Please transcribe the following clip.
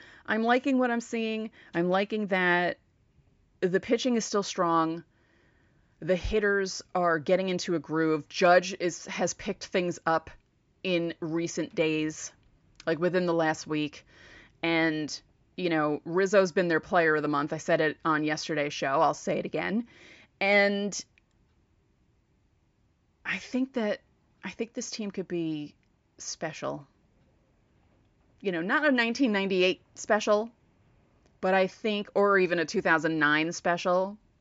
I'm liking what I'm seeing. I'm liking that the pitching is still strong. The hitters are getting into a groove. Judge is has picked things up in recent days, like within the last week. And, you know, Rizzo's been their player of the month. I said it on yesterday's show. I'll say it again. And I think that I think this team could be special. You know, not a 1998 special, but I think, or even a 2009 special,